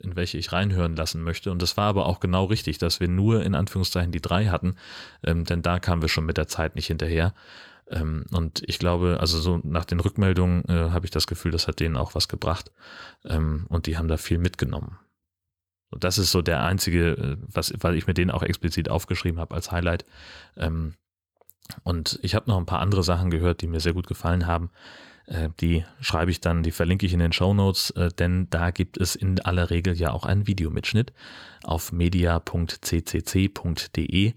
in welche ich reinhören lassen möchte. Und das war aber auch genau richtig, dass wir nur in Anführungszeichen die drei hatten, ähm, denn da kamen wir schon mit der Zeit nicht hinterher. Ähm, und ich glaube, also so nach den Rückmeldungen äh, habe ich das Gefühl, das hat denen auch was gebracht ähm, und die haben da viel mitgenommen. Das ist so der einzige, was, weil ich mir den auch explizit aufgeschrieben habe als Highlight. Und ich habe noch ein paar andere Sachen gehört, die mir sehr gut gefallen haben. Die schreibe ich dann, die verlinke ich in den Show Notes, denn da gibt es in aller Regel ja auch einen Videomitschnitt auf media.ccc.de.